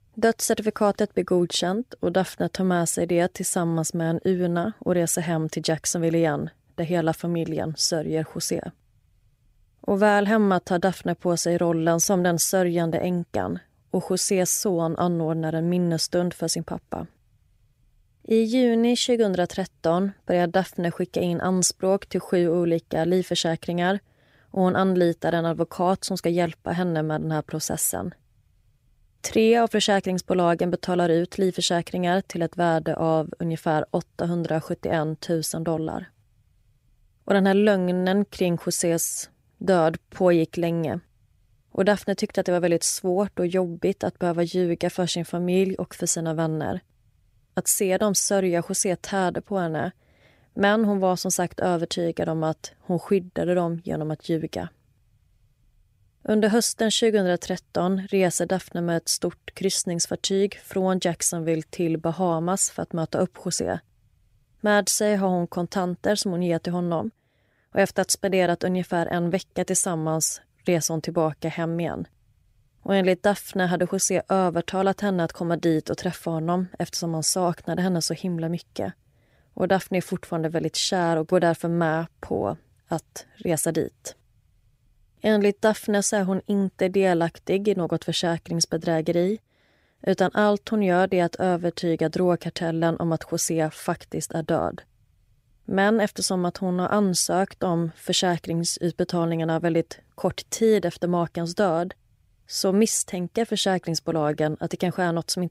Dödscertifikatet blir godkänt och Daphne tar med sig det tillsammans med en una och reser hem till Jacksonville igen, där hela familjen sörjer José. Väl hemma tar Daphne på sig rollen som den sörjande änkan och Josés son anordnar en minnesstund för sin pappa. I juni 2013 börjar Daphne skicka in anspråk till sju olika livförsäkringar och hon anlitar en advokat som ska hjälpa henne med den här processen. Tre av försäkringsbolagen betalar ut livförsäkringar till ett värde av ungefär 871 000 dollar. Och Den här lögnen kring Josés död pågick länge. Och Daphne tyckte att det var väldigt svårt och jobbigt att behöva ljuga för sin familj och för sina vänner. Att se dem sörja Jose tärde på henne. Men hon var som sagt övertygad om att hon skyddade dem genom att ljuga. Under hösten 2013 reser Daphne med ett stort kryssningsfartyg från Jacksonville till Bahamas för att möta upp José. Med sig har hon kontanter som hon ger till honom. och Efter att spenderat ungefär en vecka tillsammans reser hon tillbaka hem igen. Och Enligt Daphne hade José övertalat henne att komma dit och träffa honom eftersom han saknade henne så himla mycket. Och Daphne är fortfarande väldigt kär och går därför med på att resa dit. Enligt Daphne så är hon inte delaktig i något försäkringsbedrägeri utan allt hon gör är att övertyga dråkartellen om att José är död. Men eftersom att hon har ansökt om försäkringsutbetalningarna väldigt kort tid efter makens död så misstänker försäkringsbolagen att det kanske är något som